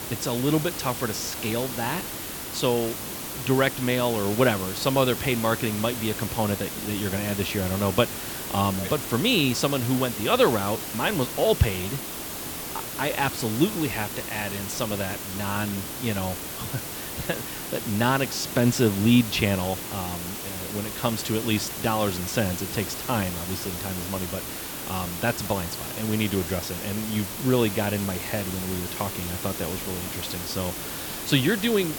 it's a little bit tougher to scale that. So direct mail or whatever. Some other paid marketing might be a component that, that you're gonna add this year. I don't know, but um, right. but for me, someone who went the other route, mine was all paid. I absolutely have to add in some of that non, you know, that non-expensive lead channel. Um, uh, when it comes to at least dollars and cents, it takes time. Obviously, and time is money. But um, that's a blind spot, and we need to address it. And you've really got in my head when we were talking. I thought that was really interesting. So, so you're doing